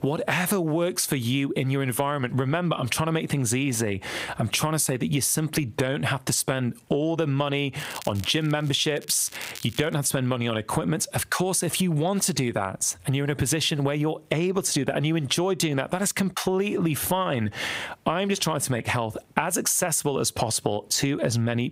whatever works for you in your environment. Remember, I'm trying to make things easy. I'm trying to say that you simply don't have to spend all the money on gym memberships. You don't have to spend money on equipment. Of course, if you want to do that and you're in a position where you're able to do that and you enjoy doing that, that is completely fine. I'm just trying to make health as accessible as possible to as many